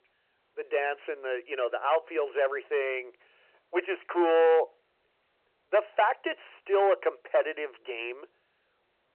the dance and the you know the outfield's everything, which is cool. The fact it's still a competitive game.